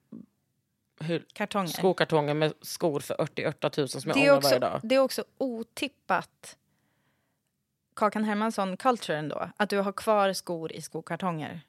hur, Kartonger. skokartonger med skor för 88 80, 000 som jag ångrar varje dag. Det är också otippat Kakan Hermansson culture då, att du har kvar skor i skokartonger.